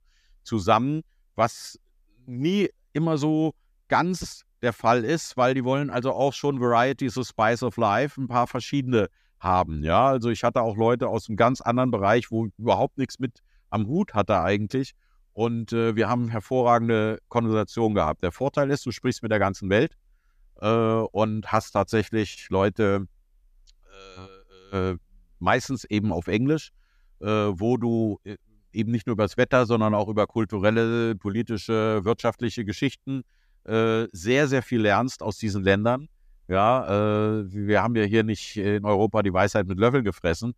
zusammen, was nie immer so ganz der Fall ist, weil die wollen also auch schon Variety, so Spice of Life, ein paar verschiedene haben. Ja, also ich hatte auch Leute aus einem ganz anderen Bereich, wo ich überhaupt nichts mit am Hut hatte eigentlich. Und äh, wir haben hervorragende Konversationen gehabt. Der Vorteil ist, du sprichst mit der ganzen Welt äh, und hast tatsächlich Leute äh, äh, meistens eben auf Englisch, äh, wo du eben nicht nur über das Wetter, sondern auch über kulturelle, politische, wirtschaftliche Geschichten sehr, sehr viel lernst aus diesen Ländern. Ja, wir haben ja hier nicht in Europa die Weisheit mit Löffel gefressen,